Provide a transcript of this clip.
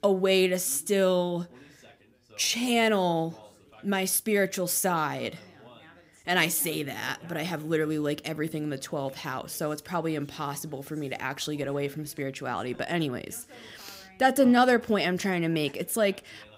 a way to still channel my spiritual side. And I say that, but I have literally like everything in the 12th house. So it's probably impossible for me to actually get away from spirituality. But, anyways, that's another point I'm trying to make. It's like,